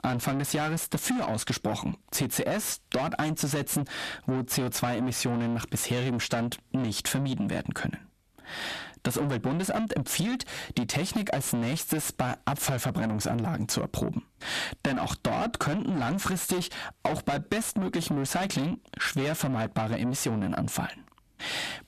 Anfang des Jahres dafür ausgesprochen, CCS dort einzusetzen, wo CO2-Emissionen nach bisherigem Stand nicht vermieden werden können. Das Umweltbundesamt empfiehlt, die Technik als nächstes bei Abfallverbrennungsanlagen zu erproben. Denn auch dort könnten langfristig, auch bei bestmöglichem Recycling, schwer vermeidbare Emissionen anfallen.